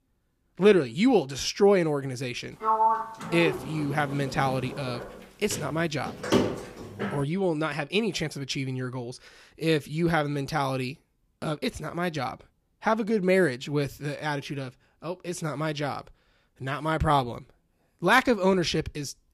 Literally, you will destroy an organization if you have the mentality of it's not my job or you will not have any chance of achieving your goals if you have a mentality of it's not my job have a good marriage with the attitude of oh it's not my job not my problem lack of ownership is